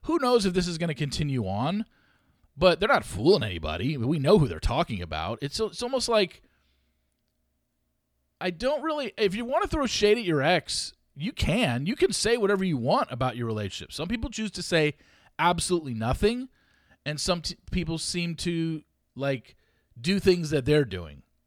who knows if this is going to continue on? But they're not fooling anybody. We know who they're talking about. It's it's almost like I don't really. If you want to throw shade at your ex, you can. You can say whatever you want about your relationship. Some people choose to say absolutely nothing, and some t- people seem to like. Do things that they're doing